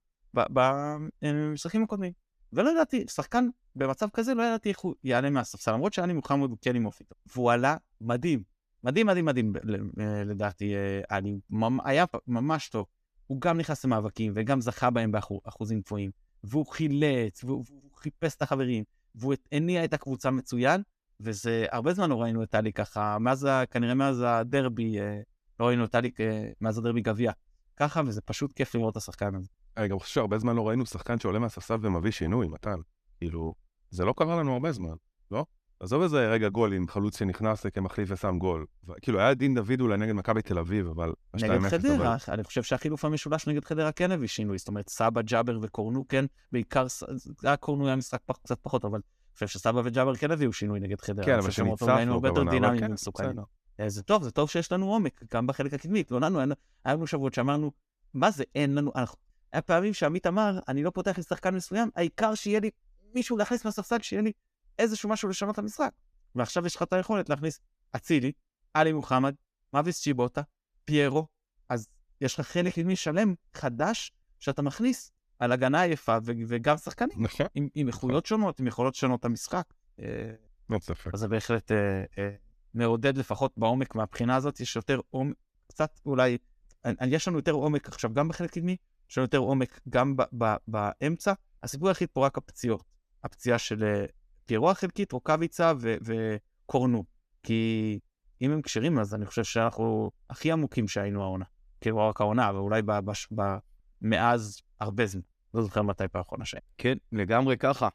במשחקים הקודמים. ולא ידעתי, שחקן במצב כזה לא ידעתי איך הוא יעלה מהספסל, למרות שאני מוחמד וכן עם אופי. והוא עלה מדהים. מדהים מדהים מדהים לדעתי, היה ממש טוב. הוא גם נכנס למאבקים, וגם זכה בהם באחוזים באחוז, גבוהים, והוא חילץ, והוא, והוא חיפש את החברים, והוא הניע את הקבוצה מצוין, וזה... הרבה זמן לא ראינו את טלי ככה, מאז ה... כנראה מאז הדרבי, אה, לא ראינו את טלי כ... אה, מאז הדרבי גביע. ככה, וזה פשוט כיף לראות את השחקן הזה. אני גם חושב שהרבה זמן לא ראינו שחקן שעולה מהספסיו ומביא שינוי, מתן. כאילו, זה לא קרה לנו הרבה זמן, לא? עזוב איזה רגע גול עם חלוץ שנכנס כמחליף ושם גול. ו... כאילו, היה דין דוד אולי נגד מכבי תל אביב, אבל... נגד חדרה, אבל... אני חושב שהחילוף המשולש נגד חדרה כן הביא שינוי. זאת אומרת, סבא, ג'אבר וקורנו, כן? בעיקר... קורנו היה משחק קצת פחות, אבל... אני חושב שסבא וג'אבר כן הביאו שינוי נגד חדרה. כן, אבל שניצחנו אבל כמובן... לא. זה טוב, זה טוב שיש לנו עומק, גם בחלק הקדמי. לא לנו, היה לנו שבועות שאמרנו, מה זה, אין לנו... אנחנו... היה פעמים שעמית אמר, אני לא פותח לשחקן מסוים, העיקר שיהיה לי... מישהו איזשהו משהו לשנות את המשחק. ועכשיו יש לך את היכולת להכניס אצילי, עלי מוחמד, מאביס צ'יבוטה, פיירו, אז יש לך חלק קדמי שלם, חדש, שאתה מכניס על הגנה עייפה ו- וגם שחקנים, עם-, עם איכויות שונות, עם יכולות שונות את המשחק. לא ספק. זה בהחלט uh, uh, מעודד לפחות בעומק מהבחינה הזאת, יש יותר עומק, קצת אולי, יש לנו יותר עומק עכשיו גם בחלק קדמי, יש לנו יותר עומק גם ב- ב- ב- באמצע. הסיפור הכי פה רק הפציעות, הפציעה של... Uh, כאירוע חלקית, רוקאביצה ו- וקורנו. כי אם הם כשרים, אז אני חושב שאנחנו הכי עמוקים שהיינו העונה. כאירוע רק העונה, ואולי מאז זמן. לא זוכר מתי פעם אחרונה שעים. כן, לגמרי ככה.